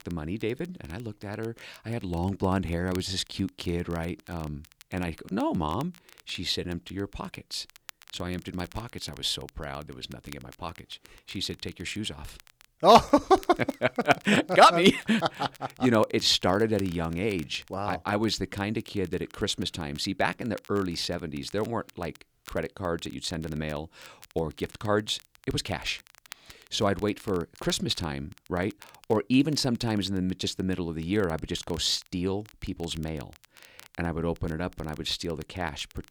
the money, David?" And I looked at her. I had long blonde hair. I was this cute kid, right. Um, and I go, no, mom. She said, empty your pockets. So I emptied my pockets. I was so proud. There was nothing in my pockets. She said, take your shoes off. Oh, got me. you know, it started at a young age. Wow. I, I was the kind of kid that at Christmas time, see, back in the early 70s, there weren't like credit cards that you'd send in the mail or gift cards, it was cash. So I'd wait for Christmas time, right? Or even sometimes in the, just the middle of the year, I would just go steal people's mail. And I would open it up and I would steal the cash,